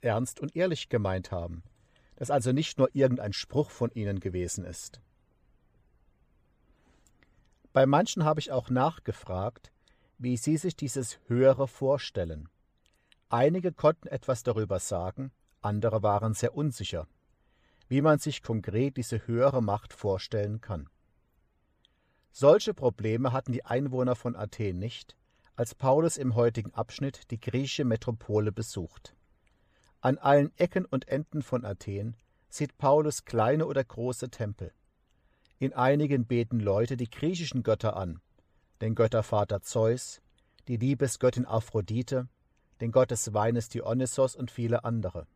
ernst und ehrlich gemeint haben, dass also nicht nur irgendein Spruch von ihnen gewesen ist. Bei manchen habe ich auch nachgefragt, wie sie sich dieses Höhere vorstellen. Einige konnten etwas darüber sagen, andere waren sehr unsicher, wie man sich konkret diese Höhere Macht vorstellen kann. Solche Probleme hatten die Einwohner von Athen nicht, als Paulus im heutigen Abschnitt die griechische Metropole besucht. An allen Ecken und Enden von Athen sieht Paulus kleine oder große Tempel. In einigen beten Leute die griechischen Götter an, den Göttervater Zeus, die Liebesgöttin Aphrodite, den Gott des Weines Dionysos und viele andere.